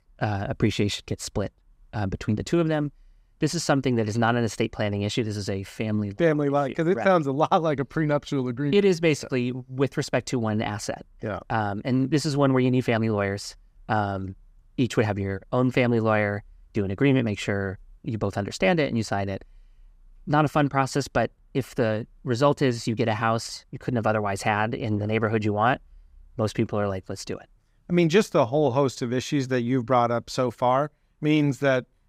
uh, appreciation gets split uh, between the two of them. This is something that is not an estate planning issue. This is a family family law because it rather. sounds a lot like a prenuptial agreement. It is basically with respect to one asset. Yeah, um, and this is one where you need family lawyers. Um, each would have your own family lawyer do an agreement make sure you both understand it and you sign it not a fun process but if the result is you get a house you couldn't have otherwise had in the neighborhood you want most people are like let's do it i mean just the whole host of issues that you've brought up so far means that